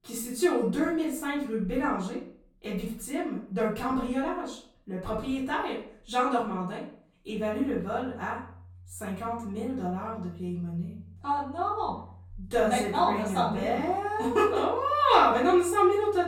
qui se situe au 2005 rue Bélanger, est victime d'un cambriolage. Le propriétaire, Jean Normandin, évalue le vol à 50 dollars de vieille monnaie. Oh non! Maintenant, oh, Maintenant, on a 100 000 au